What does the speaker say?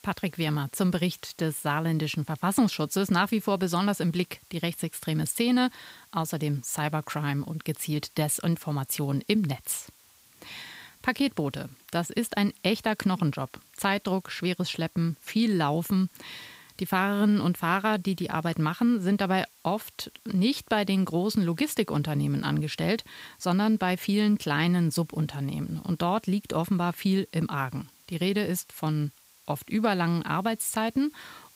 Patrick Wiermer zum Bericht des saarländischen Verfassungsschutzes. Nach wie vor besonders im Blick die rechtsextreme Szene, außerdem Cybercrime und gezielt Desinformation im Netz. Paketboote, das ist ein echter Knochenjob. Zeitdruck, schweres Schleppen, viel Laufen. Die Fahrerinnen und Fahrer, die die Arbeit machen, sind dabei oft nicht bei den großen Logistikunternehmen angestellt, sondern bei vielen kleinen Subunternehmen. Und dort liegt offenbar viel im Argen. Die Rede ist von. Oft überlangen Arbeitszeiten